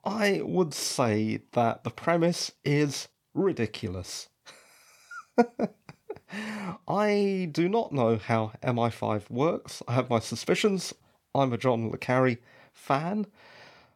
I would say that the premise is ridiculous. I do not know how MI5 works. I have my suspicions. I'm a John le Carre fan,